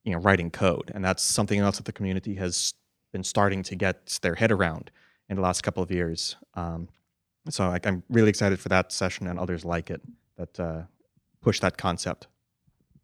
you know writing code and that's something else that the community has been starting to get their head around in the last couple of years um, so I, i'm really excited for that session and others like it that uh, push that concept